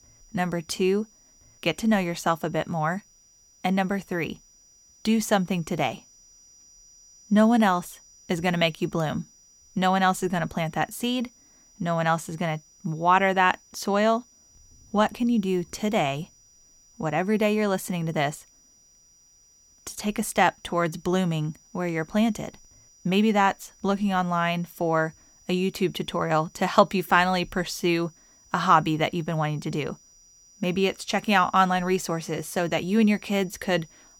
Number two, get to know yourself a bit more. And number three, do something today. No one else is going to make you bloom. No one else is going to plant that seed. No one else is going to water that soil. What can you do today, whatever day you're listening to this, to take a step towards blooming where you're planted? Maybe that's looking online for a YouTube tutorial to help you finally pursue a hobby that you've been wanting to do. Maybe it's checking out online resources so that you and your kids could